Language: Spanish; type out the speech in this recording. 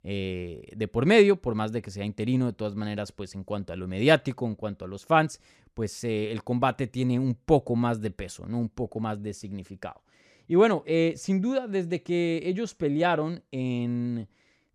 eh, de por medio, por más de que sea interino, de todas maneras pues en cuanto a lo mediático, en cuanto a los fans, pues eh, el combate tiene un poco más de peso, ¿no? un poco más de significado. Y bueno, eh, sin duda desde que ellos pelearon en...